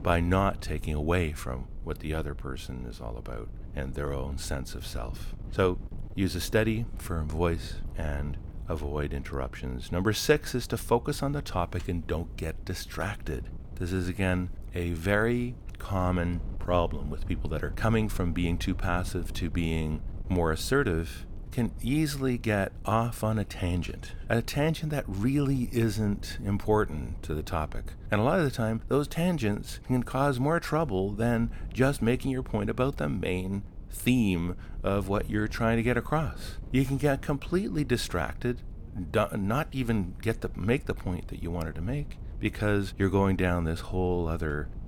by not taking away from what the other person is all about and their own sense of self. So use a steady, firm voice and avoid interruptions. Number six is to focus on the topic and don't get distracted. This is, again, a very common problem with people that are coming from being too passive to being more assertive. Can easily get off on a tangent, a tangent that really isn't important to the topic. And a lot of the time, those tangents can cause more trouble than just making your point about the main theme of what you're trying to get across. You can get completely distracted, not even get to make the point that you wanted to make because you're going down this whole other